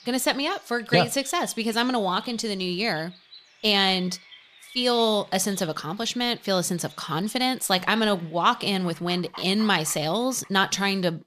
gonna set me up for great yeah. success because i'm gonna walk into the new year and feel a sense of accomplishment feel a sense of confidence like i'm gonna walk in with wind in my sails not trying to